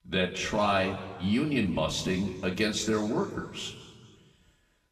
that try union busting against their workers